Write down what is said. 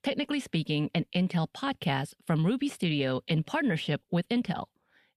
Technically Speaking, an Intel podcast from Ruby Studio in partnership with Intel.